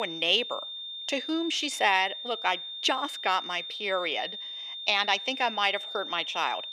a neighbor to whom she said, Look, I just got my period, and I think I might have hurt my child.